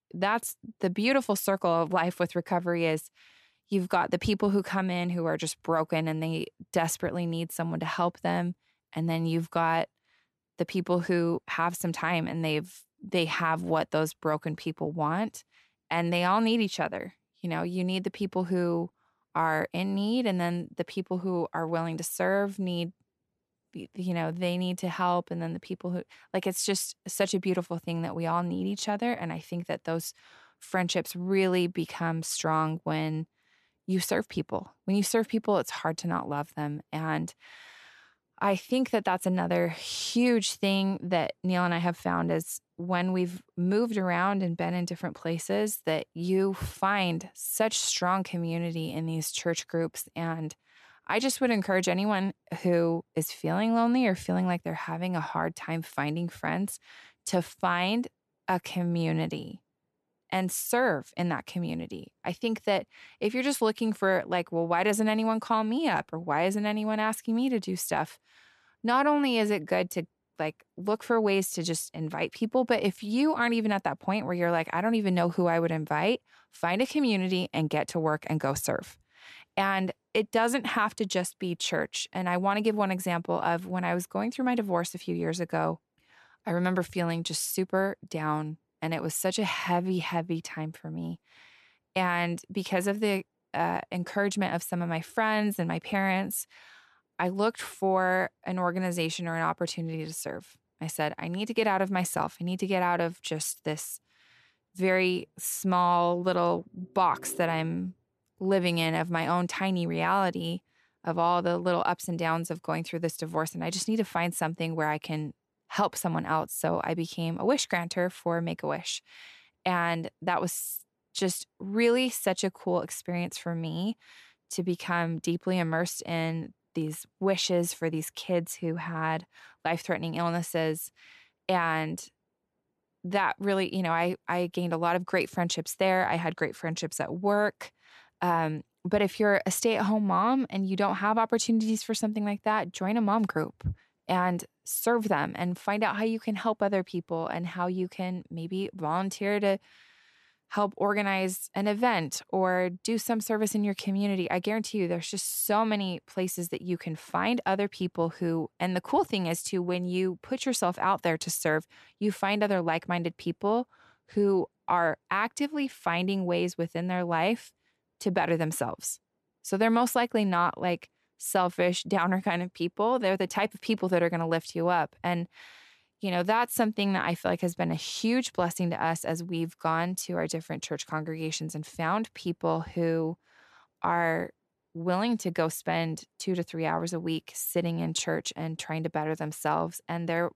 that's the beautiful circle of life with recovery is you've got the people who come in who are just broken and they desperately need someone to help them and then you've got the people who have some time and they've they have what those broken people want and they all need each other. You know, you need the people who are in need, and then the people who are willing to serve need, you know, they need to help. And then the people who, like, it's just such a beautiful thing that we all need each other. And I think that those friendships really become strong when you serve people. When you serve people, it's hard to not love them. And, i think that that's another huge thing that neil and i have found is when we've moved around and been in different places that you find such strong community in these church groups and i just would encourage anyone who is feeling lonely or feeling like they're having a hard time finding friends to find a community and serve in that community i think that if you're just looking for like well why doesn't anyone call me up or why isn't anyone asking me to do stuff not only is it good to like look for ways to just invite people but if you aren't even at that point where you're like i don't even know who i would invite find a community and get to work and go serve and it doesn't have to just be church and i want to give one example of when i was going through my divorce a few years ago i remember feeling just super down And it was such a heavy, heavy time for me. And because of the uh, encouragement of some of my friends and my parents, I looked for an organization or an opportunity to serve. I said, I need to get out of myself. I need to get out of just this very small little box that I'm living in of my own tiny reality of all the little ups and downs of going through this divorce. And I just need to find something where I can. Help someone else, so I became a wish granter for Make a Wish, and that was just really such a cool experience for me to become deeply immersed in these wishes for these kids who had life-threatening illnesses, and that really, you know, I I gained a lot of great friendships there. I had great friendships at work, um, but if you're a stay-at-home mom and you don't have opportunities for something like that, join a mom group and serve them and find out how you can help other people and how you can maybe volunteer to help organize an event or do some service in your community. I guarantee you there's just so many places that you can find other people who and the cool thing is too when you put yourself out there to serve, you find other like-minded people who are actively finding ways within their life to better themselves. So they're most likely not like Selfish, downer kind of people. They're the type of people that are going to lift you up. And, you know, that's something that I feel like has been a huge blessing to us as we've gone to our different church congregations and found people who are willing to go spend two to three hours a week sitting in church and trying to better themselves. And they're